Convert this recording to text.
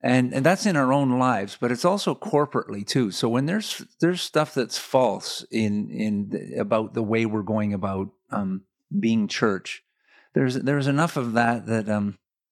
And, and that's in our own lives, but it's also corporately too. So when there's there's stuff that's false in in the, about the way we're going about um, being church, there's there's enough of that that. Um,